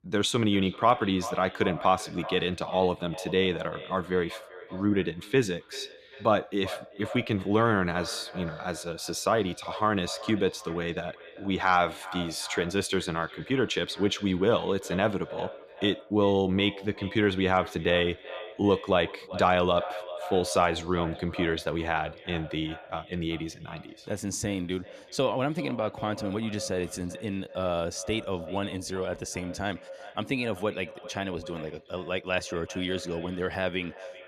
there's so many unique properties that I couldn't possibly get into all of them today that are, are very f- rooted in physics. But if, if we can learn as, you know as a society to harness qubits the way that we have these transistors in our computer chips, which we will, it's inevitable, it will make the computers we have today look like dial-up, full size room computers that we had in the uh, in the 80s and 90s. That's insane, dude. So when I'm thinking about quantum and what you just said, it's in, in a state of one and zero at the same time. I'm thinking of what like China was doing like uh, like last year or two years ago when they're having